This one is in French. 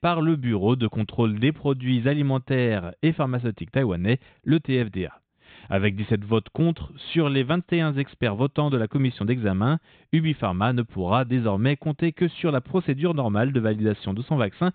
par le Bureau de contrôle des produits alimentaires et pharmaceutiques taïwanais, le TFDA. Avec 17 votes contre sur les 21 experts votants de la commission d'examen, Ubipharma ne pourra désormais compter que sur la procédure normale de validation de son vaccin